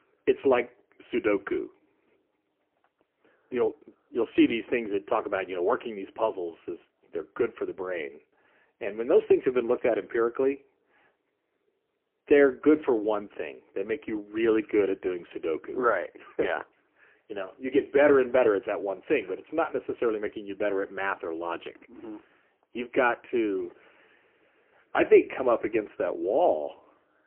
it's like Sudoku. You'll you'll see these things that talk about you know working these puzzles is they're good for the brain, and when those things have been looked at empirically, they're good for one thing. They make you really good at doing Sudoku. Right. Yeah. you know you get better and better at that one thing but it's not necessarily making you better at math or logic mm-hmm. you've got to i think come up against that wall